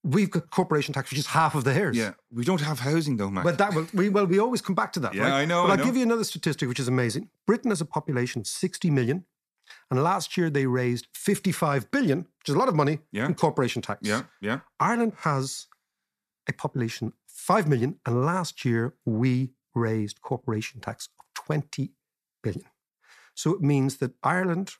We've got corporation tax, which is half of the theirs. Yeah, we don't have housing, though, Matt. But that, well we, well, we always come back to that. yeah, right? I know. But I'll I know. give you another statistic, which is amazing. Britain has a population of 60 million, and last year they raised 55 billion, which is a lot of money yeah. in corporation tax. Yeah, yeah. Ireland has a population of five million, and last year we raised corporation tax of 20 billion. So it means that Ireland.